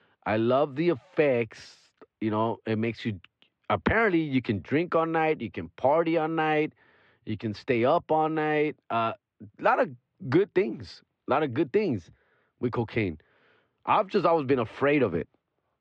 I love the effects you know it makes you apparently you can drink all night you can party all night you can stay up all night a uh, lot of good things a lot of good things with cocaine I've just always been afraid of it